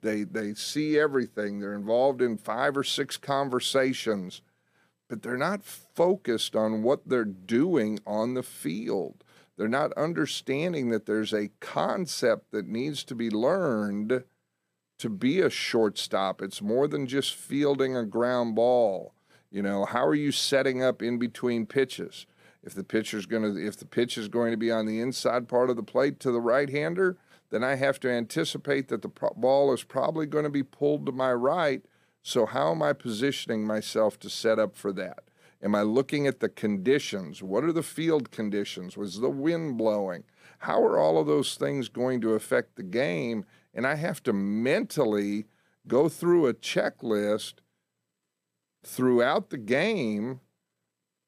they they see everything. They're involved in five or six conversations, but they're not focused on what they're doing on the field. They're not understanding that there's a concept that needs to be learned to be a shortstop. It's more than just fielding a ground ball. You know, how are you setting up in between pitches? If the pitcher's gonna, if the pitch is going to be on the inside part of the plate to the right hander, then I have to anticipate that the pro- ball is probably going to be pulled to my right. So how am I positioning myself to set up for that? Am I looking at the conditions? What are the field conditions? Was the wind blowing? How are all of those things going to affect the game? And I have to mentally go through a checklist throughout the game